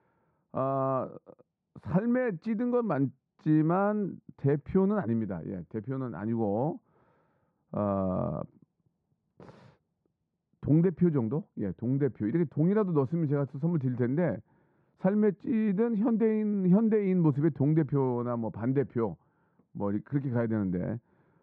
아, 어, 삶에 찌든 건 맞지만 대표는 아닙니다. 예, 대표는 아니고, 아 어, 동대표 정도? 예 동대표 이렇게 동이라도 넣었으면 제가 또 선물 드릴 텐데 삶에 찌든 현대인 현대인 모습의 동대표나 뭐 반대표 뭐 그렇게 가야 되는데